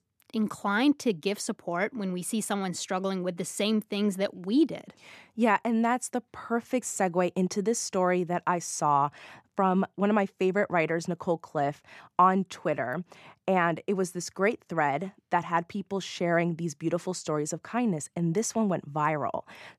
Inclined to give support when we see someone struggling with the same things that we did. Yeah, and that's the perfect segue into this story that I saw from one of my favorite writers nicole cliff on twitter and it was this great thread that had people sharing these beautiful stories of kindness and this one went viral